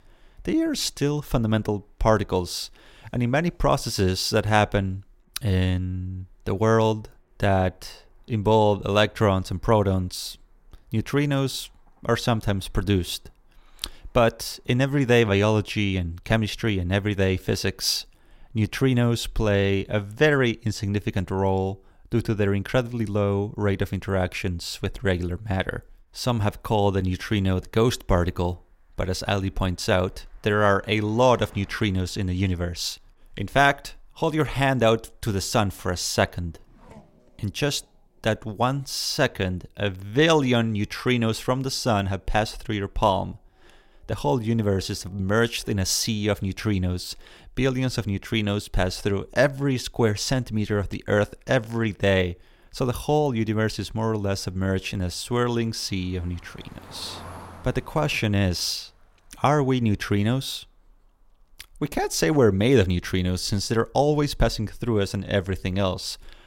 They are still fundamental particles. And in many processes that happen in the world that involve electrons and protons, neutrinos are sometimes produced. But in everyday biology and chemistry and everyday physics, neutrinos play a very insignificant role due to their incredibly low rate of interactions with regular matter some have called the neutrino the ghost particle but as ali points out there are a lot of neutrinos in the universe in fact hold your hand out to the sun for a second in just that one second a billion neutrinos from the sun have passed through your palm. The whole universe is submerged in a sea of neutrinos. Billions of neutrinos pass through every square centimeter of the Earth every day. So the whole universe is more or less submerged in a swirling sea of neutrinos. But the question is are we neutrinos? We can't say we're made of neutrinos, since they're always passing through us and everything else.